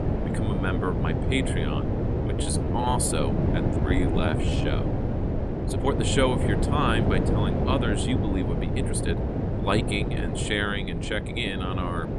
become a member of my Patreon, which is also at threeleftshow. Support the show if your time by telling others you believe would be interested, liking and sharing and checking in on our